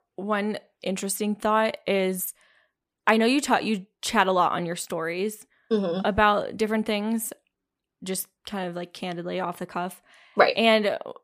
one interesting thought is i know you taught you chat a lot on your stories mm-hmm. about different things just kind of like candidly off the cuff. Right. And